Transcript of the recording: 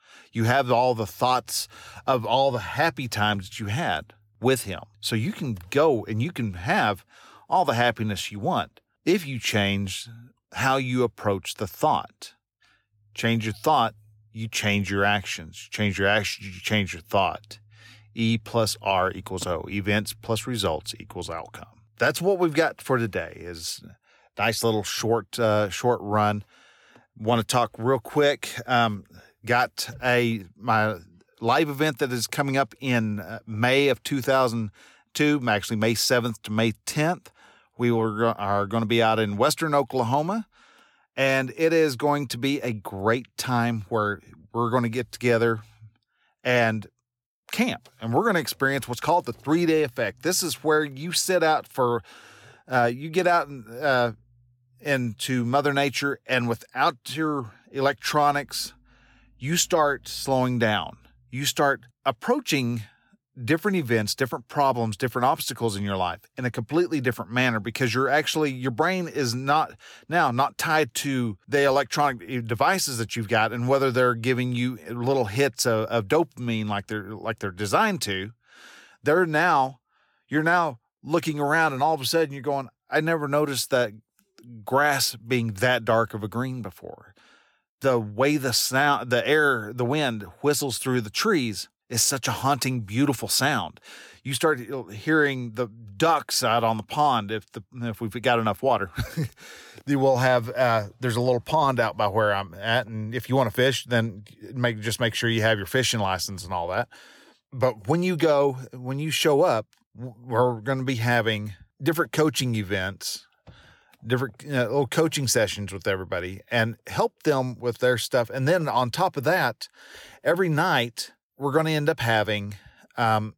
You have all the thoughts of all the happy times that you had with him so you can go and you can have all the happiness you want if you change how you approach the thought change your thought you change your actions you change your actions you change your thought e plus r equals o events plus results equals outcome that's what we've got for today is a nice little short uh, short run want to talk real quick um got a my Live event that is coming up in May of 2002, actually May 7th to May 10th. We are going to be out in Western Oklahoma, and it is going to be a great time where we're going to get together and camp, and we're going to experience what's called the three day effect. This is where you sit out for, uh, you get out in, uh, into Mother Nature, and without your electronics, you start slowing down. You start approaching different events, different problems, different obstacles in your life in a completely different manner because you're actually your brain is not now not tied to the electronic devices that you've got and whether they're giving you little hits of, of dopamine like they're like they're designed to, they're now you're now looking around and all of a sudden you're going, I never noticed that grass being that dark of a green before. The way the sound, the air, the wind whistles through the trees is such a haunting, beautiful sound. You start hearing the ducks out on the pond if the, if we've got enough water. you will have uh, there's a little pond out by where I'm at, and if you want to fish, then make just make sure you have your fishing license and all that. But when you go, when you show up, we're going to be having different coaching events. Different you know, little coaching sessions with everybody and help them with their stuff. And then on top of that, every night we're going to end up having um,